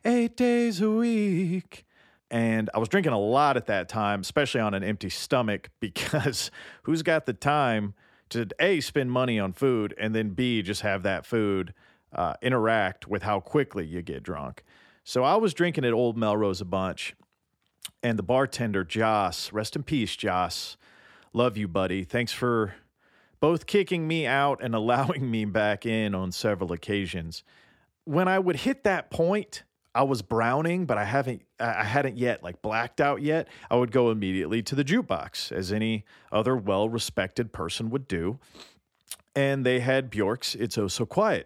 eight days a week. And I was drinking a lot at that time, especially on an empty stomach, because who's got the time to A, spend money on food, and then B, just have that food uh, interact with how quickly you get drunk? So I was drinking at Old Melrose a bunch, and the bartender, Joss, rest in peace, Joss. Love you, buddy. Thanks for both kicking me out and allowing me back in on several occasions. When I would hit that point, I was browning, but I haven't I hadn't yet like blacked out yet. I would go immediately to the jukebox, as any other well respected person would do. And they had Bjork's It's Oh So